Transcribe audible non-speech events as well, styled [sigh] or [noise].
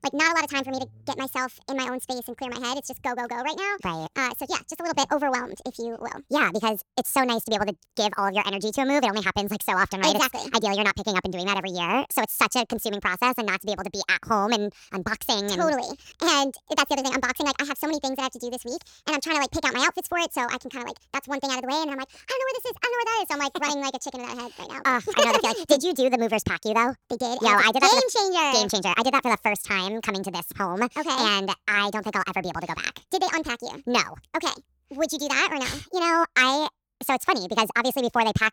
like, not a lot of time for me to get myself in my own space and clear my head. It's just go, go, go right now. Right. Uh, so, yeah, just a little bit overwhelmed, if you will. Yeah, because it's so nice to be able to. Give all of your energy to a move. It only happens like so often, right? Exactly. It's, ideally, you're not picking up and doing that every year. So it's such a consuming process and not to be able to be at home and unboxing. And... Totally. And that's the other thing unboxing. Like, I have so many things that I have to do this week and I'm trying to like pick out my outfits for it. So I can kind of like, that's one thing out of the way. And then I'm like, I don't know where this is. I don't know where that is. So I'm like running [laughs] like a chicken without a head right now. Oh, uh, [laughs] I know the feeling. Did you do the movers pack you though? They did. And Yo, I did that game for the, changer. Game changer. I did that for the first time coming to this home. Okay, and I don't think I'll ever be able to go back. Did they unpack you? No. Okay. Would you do that or no? You know, I. So it's funny because obviously before they